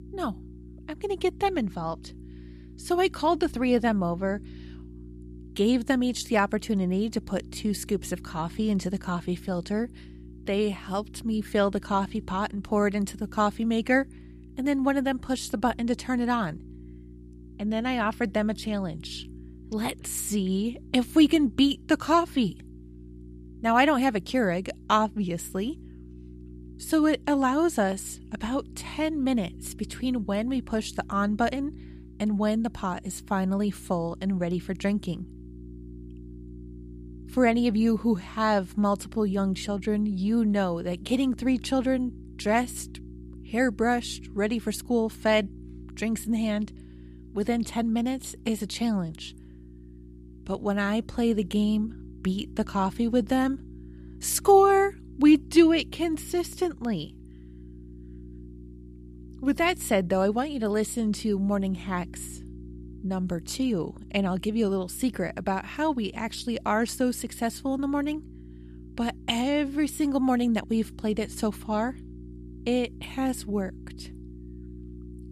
no. I'm going to get them involved. So I called the three of them over, gave them each the opportunity to put two scoops of coffee into the coffee filter. They helped me fill the coffee pot and pour it into the coffee maker, and then one of them pushed the button to turn it on. And then I offered them a challenge. Let's see if we can beat the coffee. Now, I don't have a Keurig, obviously. So, it allows us about 10 minutes between when we push the on button and when the pot is finally full and ready for drinking. For any of you who have multiple young children, you know that getting three children dressed, hair brushed, ready for school, fed, drinks in hand, within 10 minutes is a challenge. But when I play the game, beat the coffee with them, score! We do it consistently. With that said, though, I want you to listen to Morning Hacks number two, and I'll give you a little secret about how we actually are so successful in the morning. But every single morning that we've played it so far, it has worked.